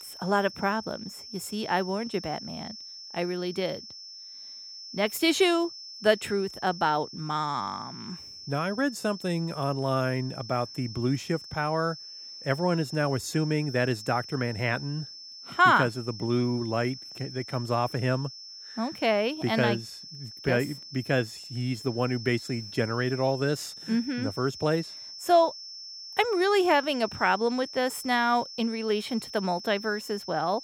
a lot of problems. You see, I warned you, Batman. I really did. Next issue The Truth About Mom. Now, I read something online about the blue shift power. Everyone is now assuming that is Dr. Manhattan huh. because of the blue light ca- that comes off of him. Okay. Because, and guess, because he's the one who basically generated all this mm-hmm. in the first place. So I'm really having a problem with this now in relation to the multiverse as well.